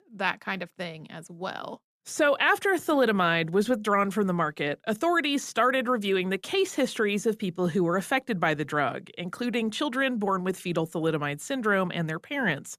that kind of thing as well. So, after thalidomide was withdrawn from the market, authorities started reviewing the case histories of people who were affected by the drug, including children born with fetal thalidomide syndrome and their parents,